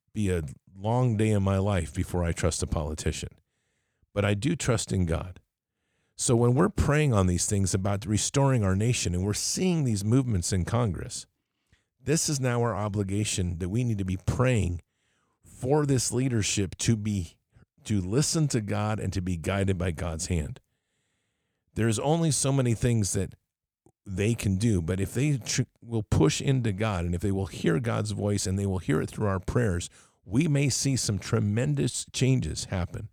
be a long day in my life before I trust a politician. But I do trust in God. So when we're praying on these things about restoring our nation and we're seeing these movements in Congress this is now our obligation that we need to be praying for this leadership to be to listen to God and to be guided by God's hand. There's only so many things that they can do but if they tr- will push into God and if they will hear God's voice and they will hear it through our prayers we may see some tremendous changes happen